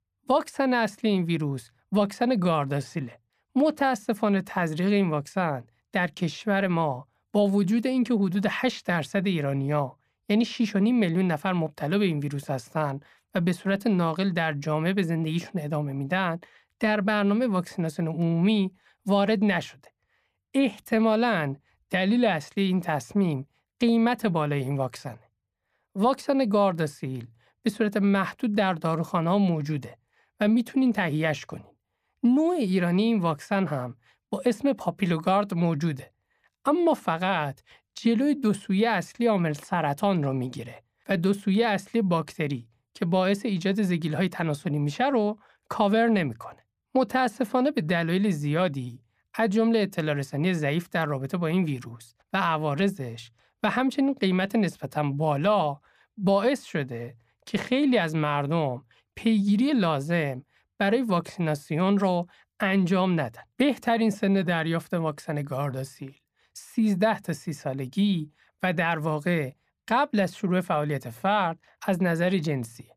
واکسن اصلی این ویروس واکسن گارداسیله. متاسفانه تزریق این واکسن در کشور ما با وجود اینکه حدود 8 درصد ایرانیا یعنی 6 میلیون نفر مبتلا به این ویروس هستن و به صورت ناقل در جامعه به زندگیشون ادامه میدن در برنامه واکسیناسیون عمومی وارد نشده. احتمالا دلیل اصلی این تصمیم قیمت بالای این واکسنه. واکسن. واکسن گارداسیل به صورت محدود در داروخانه ها موجوده و میتونین تهیهش کنین. نوع ایرانی این واکسن هم با اسم پاپیلوگارد موجوده اما فقط جلوی سویه اصلی عامل سرطان رو میگیره و سویه اصلی باکتری که باعث ایجاد زگیل های تناسلی میشه رو کاور نمیکنه. متاسفانه به دلایل زیادی از جمله اطلاع رسانی ضعیف در رابطه با این ویروس و عوارضش و همچنین قیمت نسبتا بالا باعث شده که خیلی از مردم پیگیری لازم برای واکسیناسیون رو انجام ندن. بهترین سن دریافت واکسن گارداسیل 13 تا 30 سالگی و در واقع قبل از شروع فعالیت فرد از نظر جنسی